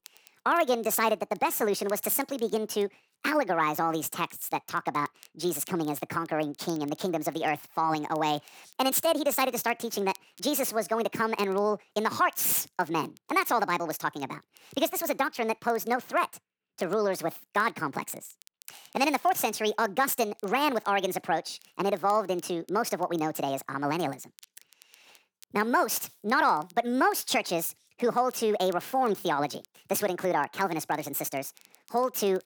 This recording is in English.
Oregon decided that the best solution was to simply begin to allegorize all these texts that talk about Jesus coming as the conquering king and the kingdoms of the earth falling away. And instead, he decided to start teaching that Jesus was going to come and rule in the hearts of men. And that's all the Bible was talking about. Because this was a doctrine that posed no threat to rulers with God complexes. And then in the fourth century, Augustine ran with Oregon's approach, and it evolved into most of what we know today as amillennialism. Now, most. Not all, but most churches who hold to a reformed theology, this would include our Calvinist brothers and sisters, hold to